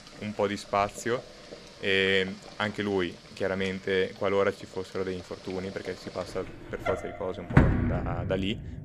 un po' di spazio, e anche lui, chiaramente, qualora ci fossero dei infortuni, perché si passa per forza di cose un po' da, da lì,